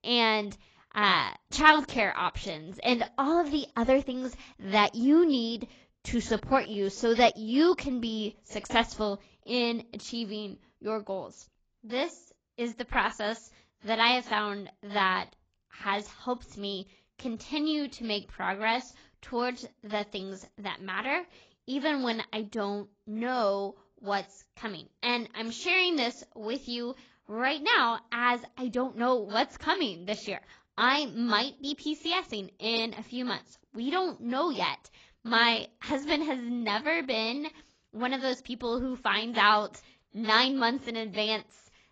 and uh, childcare options and all of the other things that you need. To support you so that you can be successful in achieving your goals. This is the process that I have found that has helped me continue to make progress towards the things that matter, even when I don't know what's coming. And I'm sharing this with you right now as I don't know what's coming this year. I might be PCSing in a few months. We don't know yet. My husband has never been one of those people who finds out nine months in advance